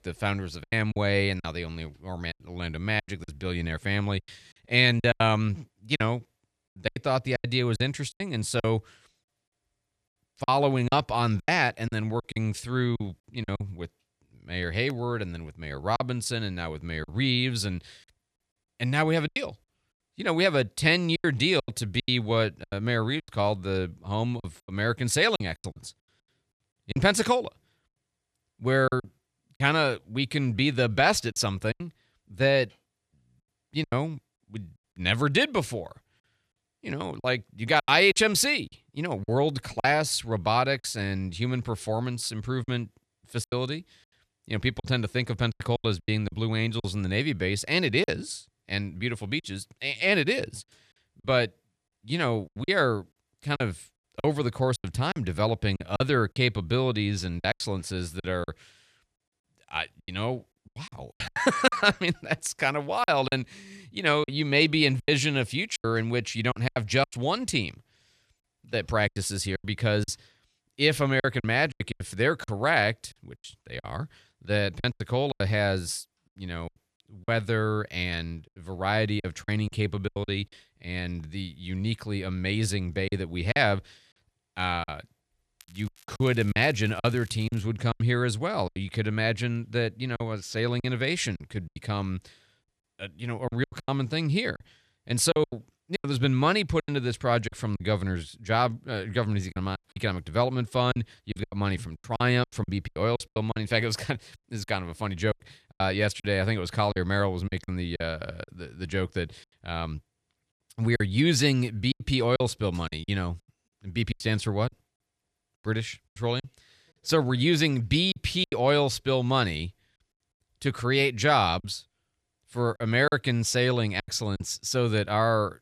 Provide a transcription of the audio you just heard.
the founders of Amway and now the only Orlando man- Magic, this billionaire family. And, um, you know, they thought the idea was interesting. And so, following up on that and then working through you know with Mayor Hayward and then with Mayor Robinson and now with Mayor Reeves and and now we have a deal. You know, we have a 10-year deal to be what uh, Mayor Reeves called the home of American sailing excellence in Pensacola. Where kind of we can be the best at something that you know we never did before. You know, like you got IHMC you know, world class robotics and human performance improvement facility. You know, people tend to think of Pensacola as being the Blue Angels and the Navy base, and it is, and beautiful beaches, and it is. But, you know, we are kind of over the course of time developing other capabilities and excellences that are, uh, you know, wow. I mean, that's kind of wild. And, you know, you maybe envision a future in which you don't have just one team. That practices here because if American Magic, if they're correct, which they are, that Pensacola has, you know, weather and variety of training capability and the uniquely amazing bay that we have, uh you could imagine other teams would come here as well. Or you could imagine that, you know, a sailing innovation could become, a, you know, a real common thing here. And so, you know, there's been money put into this project from the governor's job, uh, government's economic economic development fund. You've got money from Triumph, from BP oil spill money. In fact, it was kind of this is kind of a funny joke. Uh, yesterday, I think it was Collier Merrill was making the uh, the, the joke that um, we are using BP oil spill money. You know, BP stands for what? British Petroleum. So we're using BP oil spill money to create jobs for American Sailing Excellence, so that our